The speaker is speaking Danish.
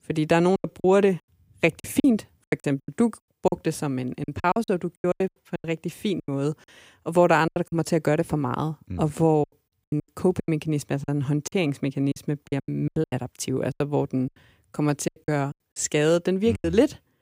Fordi der er nogen, der bruger det rigtig fint. For eksempel, du brugte det som en, en pause, og du gjorde det på en rigtig fin måde. Og hvor der er andre, der kommer til at gøre det for meget. Mm. Og hvor en copingmekanisme, altså en håndteringsmekanisme, bliver maladaptiv, altså hvor den kommer til at gøre skade, den virkede mm. lidt.